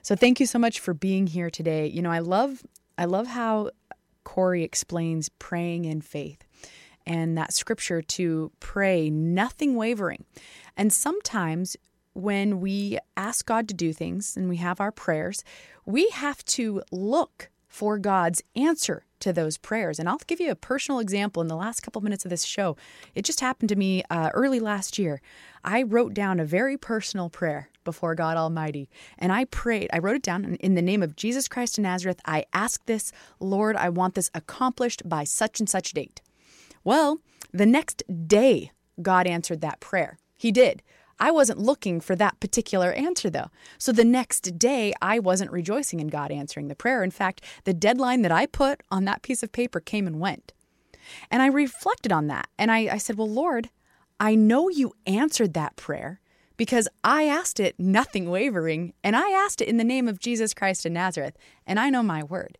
so thank you so much for being here today you know i love i love how corey explains praying in faith and that scripture to pray nothing wavering. And sometimes when we ask God to do things and we have our prayers, we have to look for God's answer to those prayers. And I'll give you a personal example in the last couple minutes of this show. It just happened to me uh, early last year. I wrote down a very personal prayer before God Almighty. And I prayed, I wrote it down in the name of Jesus Christ of Nazareth, I ask this, Lord, I want this accomplished by such and such date. Well, the next day, God answered that prayer. He did. I wasn't looking for that particular answer, though. So the next day, I wasn't rejoicing in God answering the prayer. In fact, the deadline that I put on that piece of paper came and went. And I reflected on that. And I, I said, Well, Lord, I know you answered that prayer because I asked it, nothing wavering. And I asked it in the name of Jesus Christ of Nazareth. And I know my word.